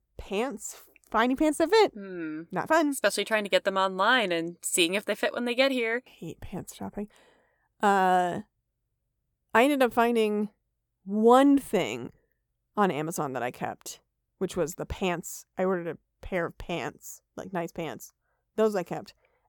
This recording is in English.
pants finding pants that fit, mm. not fun. Especially trying to get them online and seeing if they fit when they get here. I hate pants shopping. Uh, I ended up finding one thing. On Amazon, that I kept, which was the pants. I ordered a pair of pants, like nice pants. Those I kept.